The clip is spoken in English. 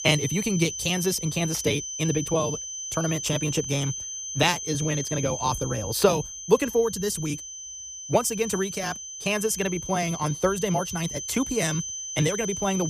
And if you can get Kansas and Kansas State in the Big 12 tournament championship game, that is when it's going to go off the rails. So, looking forward to this week. Once again, to recap, Kansas is going to be playing on Thursday, March 9th at 2 p.m., and they're going to be playing the